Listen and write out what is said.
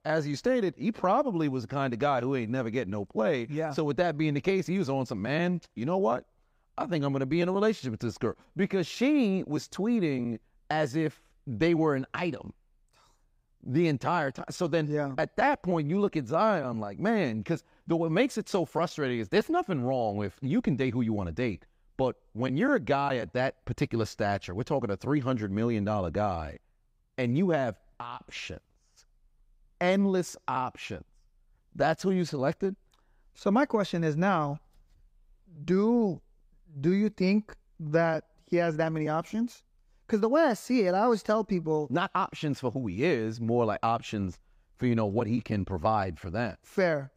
as you stated, he probably was the kind of guy who ain't never getting no play. Yeah. So, with that being the case, he was on some man, you know what? I think I'm going to be in a relationship with this girl. Because she was tweeting as if they were an item the entire time. So, then yeah. at that point, you look at Zion like, man, because what makes it so frustrating is there's nothing wrong with you can date who you want to date but when you're a guy at that particular stature, we're talking a $300 million guy, and you have options, endless options, that's who you selected. so my question is now, do, do you think that he has that many options? because the way i see it, i always tell people, not options for who he is, more like options for, you know, what he can provide for them. fair,